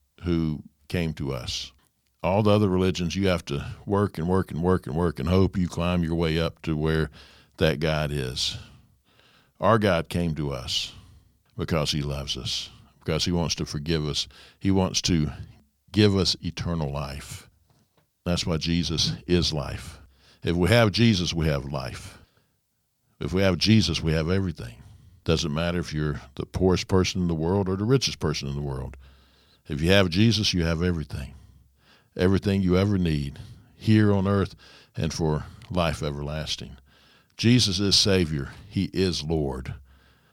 who came to us. All the other religions, you have to work and work and work and work and hope you climb your way up to where that God is. Our God came to us because he loves us. He wants to forgive us. He wants to give us eternal life. That's why Jesus is life. If we have Jesus, we have life. If we have Jesus, we have everything. Doesn't matter if you're the poorest person in the world or the richest person in the world. If you have Jesus, you have everything. Everything you ever need here on earth and for life everlasting. Jesus is Savior, He is Lord.